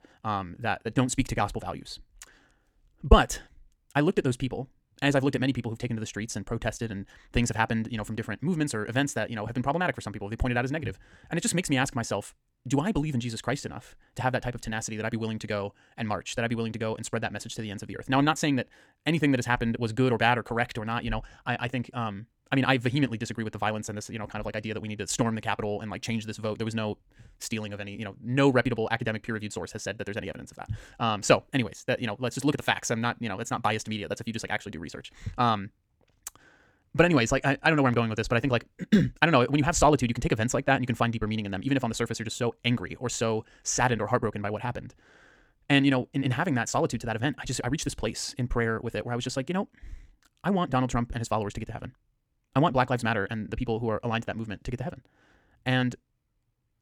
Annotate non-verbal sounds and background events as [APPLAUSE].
Um, that that don't speak to gospel values. But I looked at those people, as I've looked at many people who've taken to the streets and protested and. Things have happened, you know, from different movements or events that, you know, have been problematic for some people. They pointed out as negative. And it just makes me ask myself do I believe in Jesus Christ enough to have that type of tenacity that I'd be willing to go and march, that I'd be willing to go and spread that message to the ends of the earth? Now, I'm not saying that anything that has happened was good or bad or correct or not, you know, I, I think. Um, I mean, I vehemently disagree with the violence and this, you know, kind of like idea that we need to storm the Capitol and like change this vote. There was no stealing of any, you know, no reputable academic peer-reviewed source has said that there's any evidence of that. Um, so, anyways, that you know, let's just look at the facts. I'm not, you know, that's not biased media. That's if you just like actually do research. Um, but anyways, like I, I don't know where I'm going with this, but I think like. [CLEARS THROAT] I don't know, when you have solitude, you can take events like that and you can find deeper meaning in them even if on the surface you're just so angry or so saddened or heartbroken by what happened. And you know, in, in having that solitude to that event, I just I reached this place in prayer with it where I was just like, you know, I want Donald Trump and his followers to get to heaven. I want Black Lives Matter and the people who are aligned to that movement to get to heaven. And